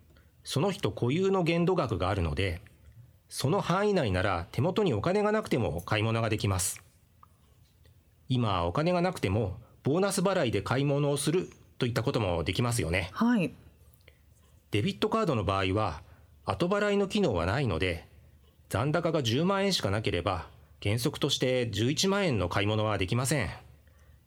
その人固有の限度額があるのでその範囲内なら手元にお金がなくても買い物ができます今、お金がなくてもボーナス払いで買い物をするといったこともできますよね。はい、デビットカードの場合は後払いの機能はないので残高が10万円しかなければ原則として11万円の買い物はできません